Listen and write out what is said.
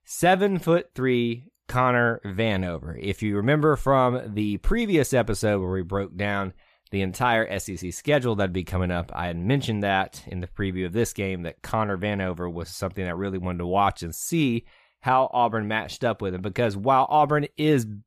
seven foot three connor vanover if you remember from the previous episode where we broke down the entire sec schedule that'd be coming up i had mentioned that in the preview of this game that connor vanover was something that really wanted to watch and see how auburn matched up with him because while auburn is